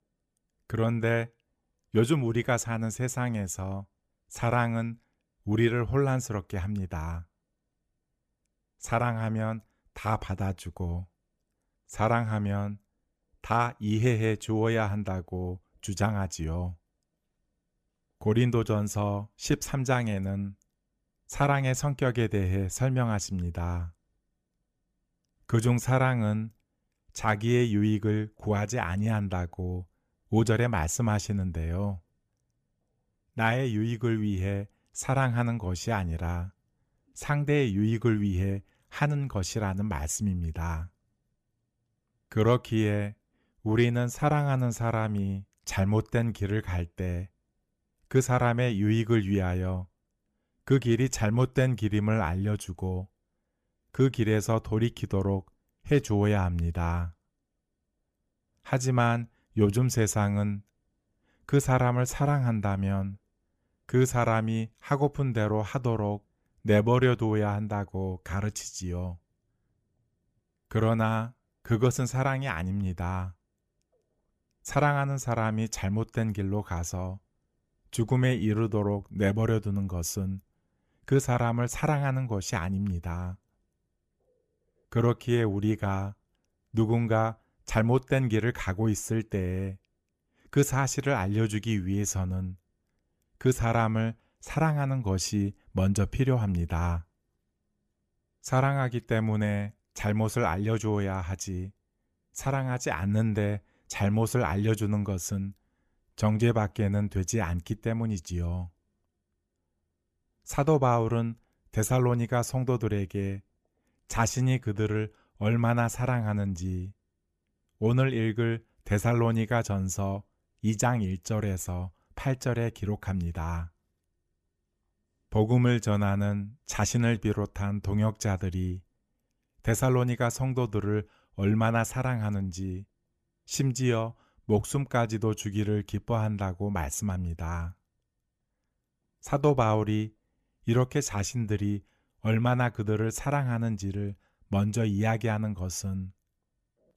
그런데 요즘 우리가 사는 세상에서 사랑은 우리를 혼란스럽게 합니다. 사랑하면 다 받아주고 사랑하면 다 이해해 주어야 한다고 주장하지요. 고린도 전서 13장에는 사랑의 성격에 대해 설명하십니다. 그중 사랑은 자기의 유익을 구하지 아니한다고 5절에 말씀하시는데요. 나의 유익을 위해 사랑하는 것이 아니라 상대의 유익을 위해 하는 것이라는 말씀입니다. 그렇기에 우리는 사랑하는 사람이 잘못된 길을 갈때그 사람의 유익을 위하여 그 길이 잘못된 길임을 알려주고 그 길에서 돌이키도록 해 주어야 합니다.하지만 요즘 세상은 그 사람을 사랑한다면 그 사람이 하고픈 대로 하도록 내버려 두어야 한다고 가르치지요.그러나 그것은 사랑이 아닙니다. 사랑하는 사람이 잘못된 길로 가서 죽음에 이르도록 내버려두는 것은 그 사람을 사랑하는 것이 아닙니다. 그렇기에 우리가 누군가 잘못된 길을 가고 있을 때그 사실을 알려주기 위해서는 그 사람을 사랑하는 것이 먼저 필요합니다. 사랑하기 때문에 잘못을 알려줘야 하지, 사랑하지 않는데 잘못을 알려주는 것은 정죄밖에는 되지 않기 때문이지요.사도바울은 데살로니가 성도들에게 자신이 그들을 얼마나 사랑하는지, 오늘 읽을 데살로니가 전서 2장 1절에서 8절에 기록합니다.복음을 전하는 자신을 비롯한 동역자들이 데살로니가 성도들을 얼마나 사랑하는지, 심지어 목숨까지도 주기를 기뻐한다고 말씀합니다. 사도 바울이 이렇게 자신들이 얼마나 그들을 사랑하는지를 먼저 이야기하는 것은